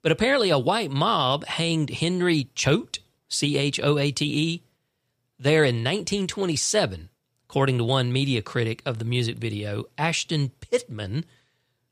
but apparently a white mob hanged Henry Choate, C H O A T E, there in 1927, according to one media critic of the music video, Ashton Pittman